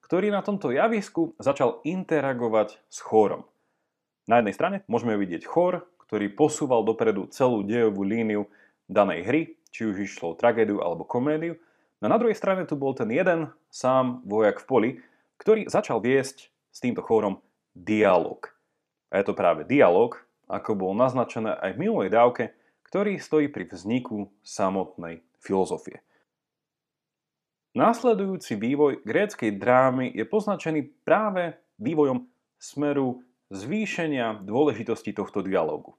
ktorý na tomto javisku začal interagovať s chórom. Na jednej strane môžeme vidieť chór, ktorý posúval dopredu celú dejovú líniu danej hry, či už išlo o tragédiu alebo komédiu, no a na druhej strane tu bol ten jeden sám vojak v poli, ktorý začal viesť s týmto chórom dialog. A je to práve dialog, ako bol naznačené aj v minulej dávke, ktorý stojí pri vzniku samotnej filozofie. Nasledujúci vývoj gréckej drámy je poznačený práve vývojom smeru zvýšenia dôležitosti tohto dialógu.